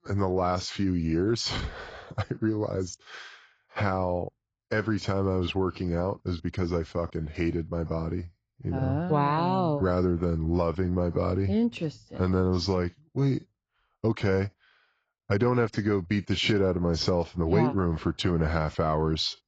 in the last few years i realized how every time i was working out is because i fucking hated my body you know uh, wow rather than loving my body interesting and then it was like wait okay i don't have to go beat the shit out of myself in the yeah. weight room for two and a half hours